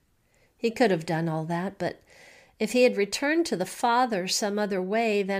He could have done all that, but if he had returned to the Father some other way